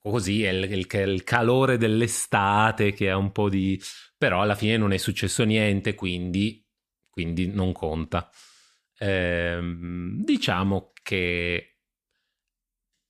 Così è il, il, il calore dell'estate che è un po' di. però alla fine non è successo niente, quindi, quindi non conta. Ehm, diciamo che